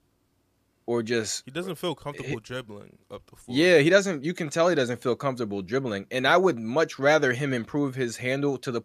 Or just, he doesn't feel comfortable dribbling up the floor. Yeah, he doesn't. You can tell he doesn't feel comfortable dribbling. And I would much rather him improve his handle to the